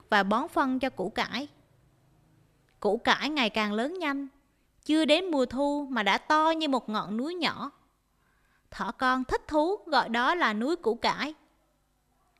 và bón phân cho củ cải. Củ cải ngày càng lớn nhanh chưa đến mùa thu mà đã to như một ngọn núi nhỏ thỏ con thích thú gọi đó là núi củ cải